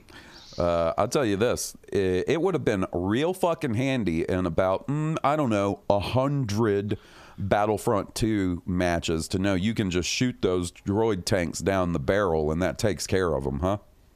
Uh I'll tell you this. It, it would have been real fucking handy in about mm, I don't know, a hundred Battlefront 2 matches to know you can just shoot those droid tanks down the barrel and that takes care of them, huh?